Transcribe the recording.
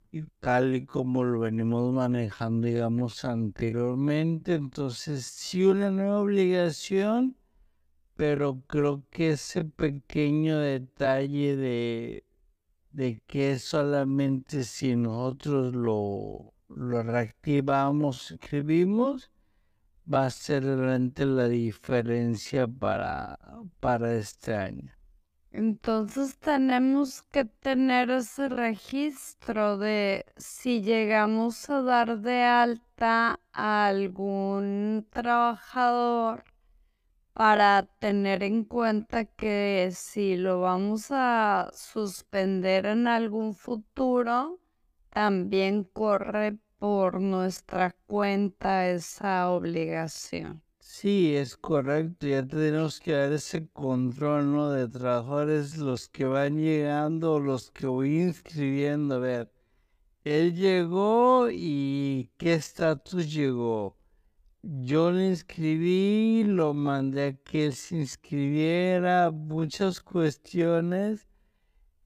y tal y como lo venimos manejando digamos anteriormente. Entonces sí una nueva obligación, pero creo que ese pequeño detalle de, de que solamente si nosotros lo, lo reactivamos escribimos va a ser realmente la diferencia para, para este año. Entonces tenemos que tener ese registro de si llegamos a dar de alta a algún trabajador para tener en cuenta que si lo vamos a suspender en algún futuro, también corre por nuestra cuenta esa obligación. Sí, es correcto. Ya tenemos que dar ese control, ¿no? De trabajadores, los que van llegando, los que voy inscribiendo. A ver, él llegó y ¿qué estatus llegó? Yo le inscribí, lo mandé a que él se inscribiera, muchas cuestiones,